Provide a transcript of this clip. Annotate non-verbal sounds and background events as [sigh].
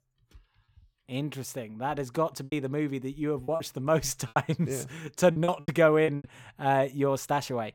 Interesting. That has got to be the movie that you have watched the most times yeah. [laughs] to not go in uh, your stash away.